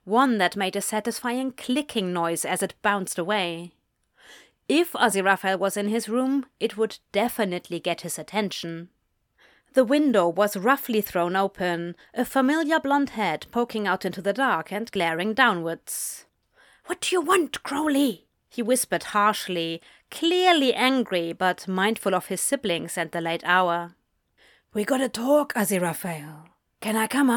one that made a satisfying clicking noise as it bounced away. If Raphael was in his room, it would definitely get his attention. The window was roughly thrown open, a familiar blond head poking out into the dark and glaring downwards. What do you want, Crowley? he whispered harshly. Clearly angry, but mindful of his siblings and the late hour, we gotta talk, Aziraphale. Can I come